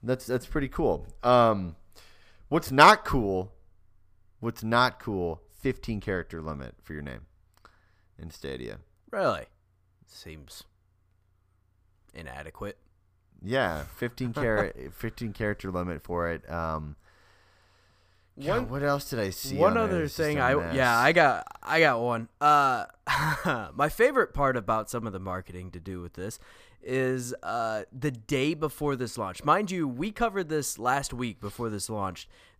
That's that's pretty cool. Um what's not cool what's not cool, fifteen character limit for your name in Stadia. Really? Seems inadequate. Yeah. Fifteen carat, fifteen character limit for it. Um one, God, what else did I see? One on other this, thing on I this? yeah, I got I got one. Uh my favorite part about some of the marketing to do with this is uh the day before this launch. Mind you, we covered this last week before this launched.